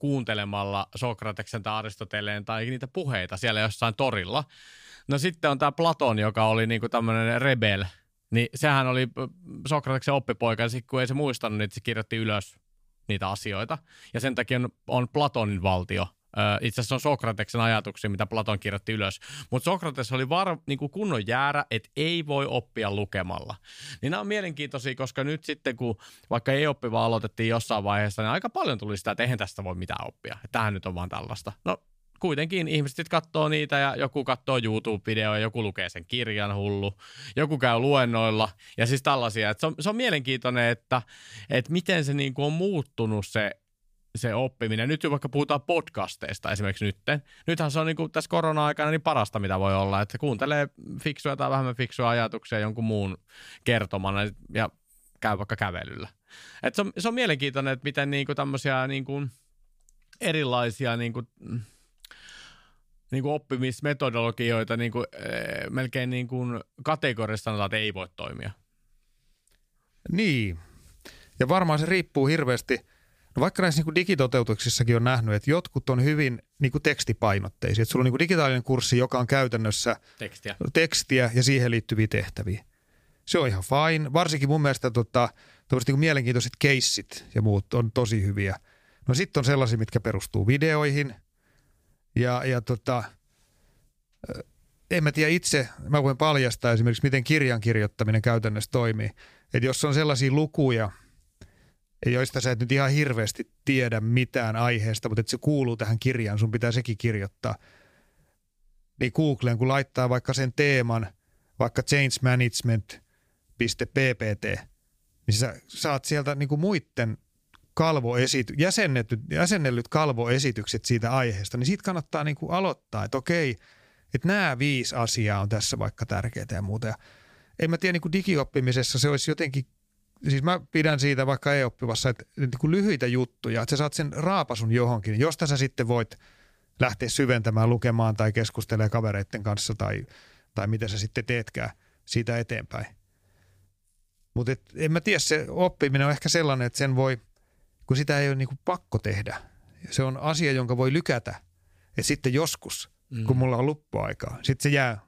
Sokrateksen Aristoteleen tai niitä puheita siellä jossain torilla. No sitten on tämä Platon, joka oli niin kuin tämmöinen rebel. Niin sehän oli Sokrateksen oppipoika, ja kun ei se muistanut, että niin se kirjoitti ylös niitä asioita. Ja sen takia on, on Platonin valtio. Itse asiassa on Sokrateksen ajatuksia, mitä Platon kirjoitti ylös. Mutta Sokrates oli var, niinku kunnon jäärä, että ei voi oppia lukemalla. Niin nämä on mielenkiintoisia, koska nyt sitten kun vaikka ei oppiva aloitettiin jossain vaiheessa, niin aika paljon tuli sitä, että eihän tästä voi mitään oppia. Tähän nyt on vaan tällaista. No kuitenkin ihmiset katsoo niitä ja joku katsoo youtube videoja joku lukee sen kirjan hullu, joku käy luennoilla ja siis tällaisia. Et se, on, se on, mielenkiintoinen, että, et miten se niinku, on muuttunut se, se oppiminen. Nyt jo vaikka puhutaan podcasteista esimerkiksi nyt, nythän se on niin kuin, tässä korona-aikana niin parasta mitä voi olla, että kuuntelee fiksuja tai vähemmän fiksuja ajatuksia jonkun muun kertomana ja käy vaikka kävelyllä. Et se, on, se on mielenkiintoinen, että miten tämmöisiä erilaisia oppimismetodologioita melkein kategorista sanotaan, että ei voi toimia. Niin. Ja varmaan se riippuu hirveästi. No vaikka näissä niin digitoteutuksissakin on nähnyt, että jotkut on hyvin niin tekstipainotteisia. Että sulla on niin digitaalinen kurssi, joka on käytännössä tekstiä. tekstiä. ja siihen liittyviä tehtäviä. Se on ihan fine. Varsinkin mun mielestä tota, tommoset, niin mielenkiintoiset keissit ja muut on tosi hyviä. No sitten on sellaisia, mitkä perustuu videoihin. Ja, ja tota, en mä tiedä itse, mä voin paljastaa esimerkiksi, miten kirjan kirjoittaminen käytännössä toimii. Et jos on sellaisia lukuja, ja joista sä et nyt ihan hirveästi tiedä mitään aiheesta, mutta että se kuuluu tähän kirjaan, sun pitää sekin kirjoittaa. Niin Googleen, kun laittaa vaikka sen teeman, vaikka change changemanagement.ppt, niin sä saat sieltä niinku muiden kalvoesity- jäsennellyt, jäsennellyt kalvoesitykset siitä aiheesta. Niin siitä kannattaa niinku aloittaa, että okei, että nämä viisi asiaa on tässä vaikka tärkeitä ja muuta. Ja en mä tiedä, niin digioppimisessa se olisi jotenkin Siis mä pidän siitä vaikka ei oppivassa, että lyhyitä juttuja, että sä saat sen raapasun johonkin, josta sä sitten voit lähteä syventämään, lukemaan tai keskustelemaan kavereiden kanssa tai, tai mitä sä sitten teetkää siitä eteenpäin. Mutta et, en mä tiedä, se oppiminen on ehkä sellainen, että sen voi, kun sitä ei ole niinku pakko tehdä. Se on asia, jonka voi lykätä, ja sitten joskus, kun mulla on luppuaikaa, sitten se jää,